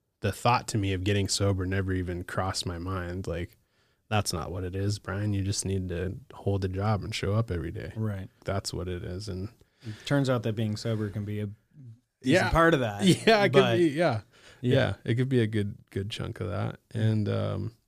The thought to me of getting sober never even crossed my mind. Like, that's not what it is, Brian. You just need to hold a job and show up every day. Right. That's what it is. And it turns out that being sober can be a yeah. part of that yeah, it could be, yeah yeah yeah it could be a good good chunk of that and um,